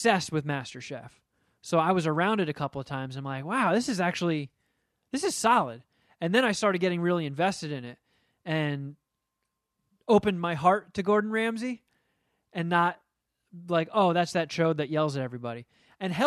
with master chef so i was around it a couple of times i'm like wow this is actually this is solid and then i started getting really invested in it and opened my heart to gordon ramsay and not like oh that's that show that yells at everybody and